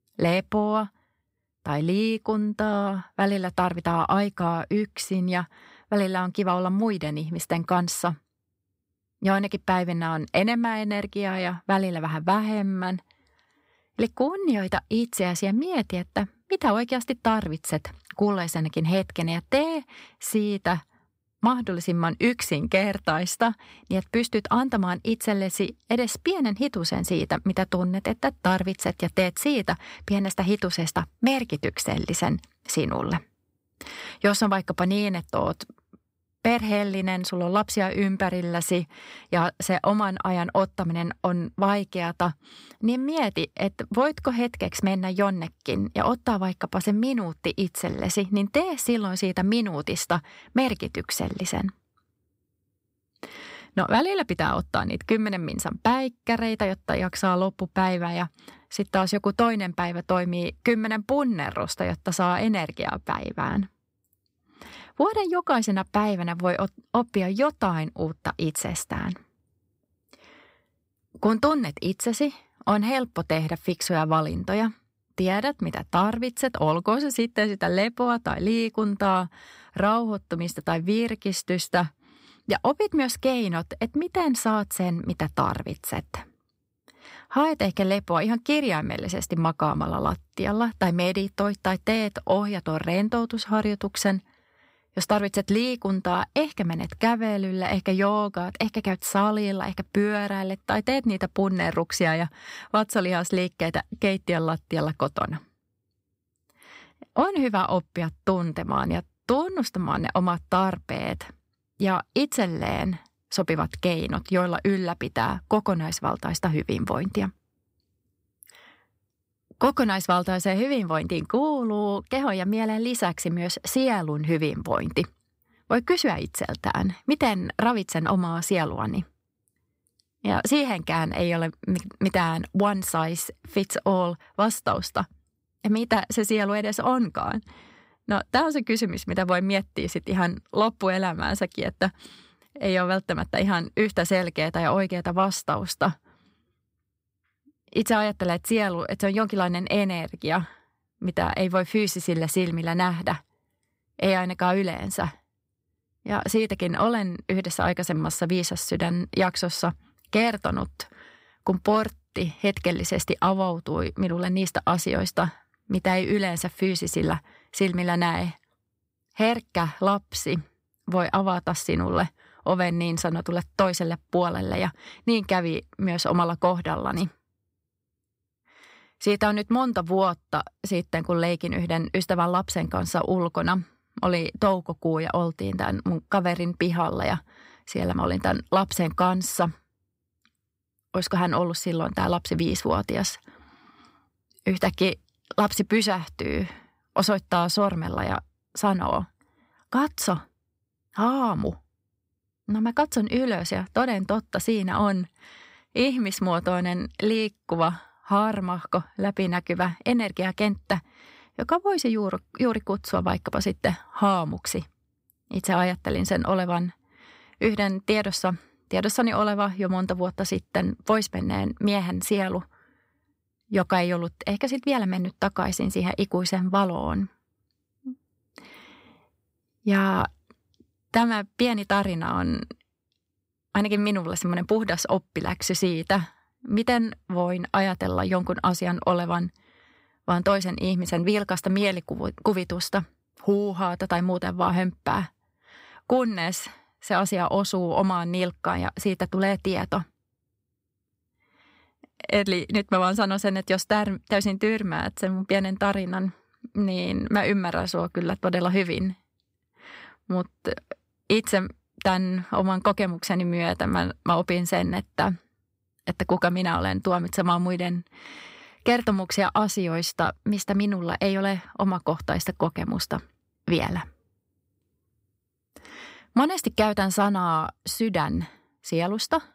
Lepoa. Tai liikuntaa, välillä tarvitaan aikaa yksin ja välillä on kiva olla muiden ihmisten kanssa. Ja ainakin päivinä on enemmän energiaa ja välillä vähän vähemmän. Eli kunnioita itseäsi ja mieti, että mitä oikeasti tarvitset kulleisenakin hetken ja tee siitä mahdollisimman yksinkertaista, niin että pystyt antamaan itsellesi edes pienen hitusen siitä, mitä tunnet, että tarvitset ja teet siitä pienestä hitusesta merkityksellisen sinulle. Jos on vaikkapa niin, että olet perheellinen, sulla on lapsia ympärilläsi ja se oman ajan ottaminen on vaikeata, niin mieti, että voitko hetkeksi mennä jonnekin ja ottaa vaikkapa se minuutti itsellesi, niin tee silloin siitä minuutista merkityksellisen. No välillä pitää ottaa niitä kymmenen minsan päikkäreitä, jotta jaksaa loppupäivä ja sitten taas joku toinen päivä toimii kymmenen punnerrusta, jotta saa energiaa päivään. Vuoden jokaisena päivänä voi oppia jotain uutta itsestään. Kun tunnet itsesi, on helppo tehdä fiksuja valintoja. Tiedät, mitä tarvitset, olkoon se sitten sitä lepoa tai liikuntaa, rauhoittumista tai virkistystä. Ja opit myös keinot, että miten saat sen, mitä tarvitset. Haet ehkä lepoa ihan kirjaimellisesti makaamalla lattialla tai meditoit tai teet ohjaton rentoutusharjoituksen. Jos tarvitset liikuntaa, ehkä menet kävelylle, ehkä joogaat, ehkä käyt salilla, ehkä pyöräille tai teet niitä punnerruksia ja vatsalihasliikkeitä keittiön lattialla kotona. On hyvä oppia tuntemaan ja tunnustamaan ne omat tarpeet ja itselleen sopivat keinot, joilla ylläpitää kokonaisvaltaista hyvinvointia. Kokonaisvaltaiseen hyvinvointiin kuuluu kehon ja mielen lisäksi myös sielun hyvinvointi. Voi kysyä itseltään, miten ravitsen omaa sieluani? Ja siihenkään ei ole mitään one size fits all vastausta. Ja mitä se sielu edes onkaan? No tämä on se kysymys, mitä voi miettiä sitten ihan loppuelämäänsäkin, että ei ole välttämättä ihan yhtä selkeää ja oikeaa vastausta. Itse ajattelen, että, sielu, että se on jonkinlainen energia, mitä ei voi fyysisillä silmillä nähdä, ei ainakaan yleensä. Ja siitäkin olen yhdessä aikaisemmassa Viisas sydän jaksossa kertonut, kun portti hetkellisesti avautui minulle niistä asioista, mitä ei yleensä fyysisillä silmillä näe. Herkkä lapsi voi avata sinulle oven niin sanotulle toiselle puolelle ja niin kävi myös omalla kohdallani. Siitä on nyt monta vuotta sitten, kun leikin yhden ystävän lapsen kanssa ulkona. Oli toukokuu ja oltiin tämän mun kaverin pihalla ja siellä mä olin tämän lapsen kanssa. Olisiko hän ollut silloin tämä lapsi viisivuotias? Yhtäkkiä lapsi pysähtyy, osoittaa sormella ja sanoo, katso, aamu. No mä katson ylös ja toden totta siinä on ihmismuotoinen liikkuva harmahko, läpinäkyvä energiakenttä, joka voisi juuri, juuri kutsua vaikkapa sitten haamuksi. Itse ajattelin sen olevan yhden tiedossa, tiedossani oleva jo monta vuotta sitten pois menneen miehen sielu, joka ei ollut ehkä sitten vielä mennyt takaisin siihen ikuisen valoon. Ja tämä pieni tarina on ainakin minulle semmoinen puhdas oppiläksy siitä, Miten voin ajatella jonkun asian olevan vaan toisen ihmisen vilkasta mielikuvitusta, huuhaata tai muuten vaan hömppää, kunnes se asia osuu omaan nilkkaan ja siitä tulee tieto. Eli nyt mä vaan sanon sen, että jos täysin tyrmäät sen mun pienen tarinan, niin mä ymmärrän sua kyllä todella hyvin. Mutta itse tämän oman kokemukseni myötä mä, mä opin sen, että että kuka minä olen tuomitsemaan muiden kertomuksia asioista, mistä minulla ei ole omakohtaista kokemusta vielä. Monesti käytän sanaa sydän sielusta,